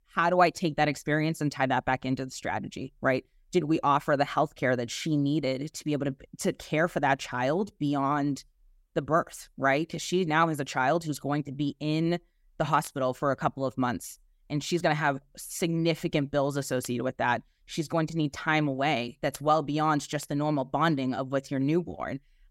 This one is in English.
how do i take that experience and tie that back into the strategy right did we offer the health care that she needed to be able to, to care for that child beyond the birth right because she now has a child who's going to be in the hospital for a couple of months and she's going to have significant bills associated with that she's going to need time away that's well beyond just the normal bonding of with your newborn